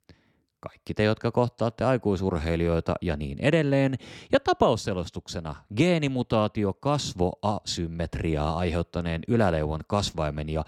Kaikki te, jotka kohtaatte aikuisurheilijoita ja niin edelleen. Ja tapausselostuksena geenimutaatio kasvoasymmetriaa aiheuttaneen yläleuvon kasvaimen ja